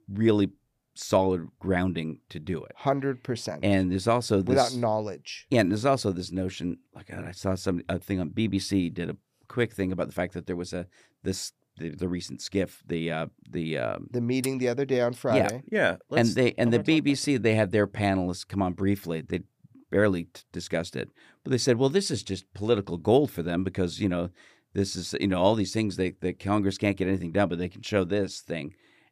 really solid grounding to do it. 100%. And there's also this without knowledge. Yeah. And there's also this notion, like, oh I saw some a thing on BBC, did a quick thing about the fact that there was a this. The, the recent skiff, the uh, the uh, the meeting the other day on Friday. Yeah. yeah. And they and the BBC, they had their panelists come on briefly. They barely t- discussed it. But they said, well, this is just political gold for them because, you know, this is, you know, all these things that the Congress can't get anything done, but they can show this thing.